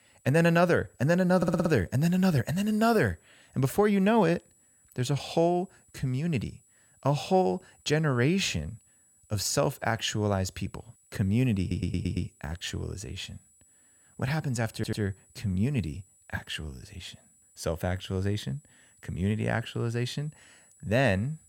And then another, and then another, and then another, and then another. And before you know it, there's a whole community, a whole generation of self actualized people. Community actualization. What happens after community actualization? Self actualization, community actualization. Then